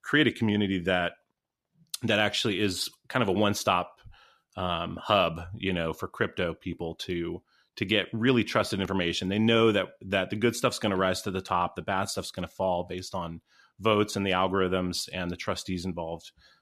create a community that that actually is kind of a one stop um, hub, you know, for crypto people to, to get really trusted information. They know that that the good stuff's gonna rise to the top, the bad stuff's gonna fall based on votes and the algorithms and the trustees involved.